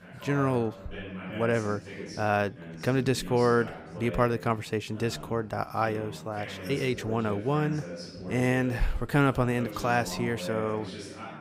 general whatever uh come to discord be a part of the conversation discord.io slash a-h-101 and we're coming up on the end of class here so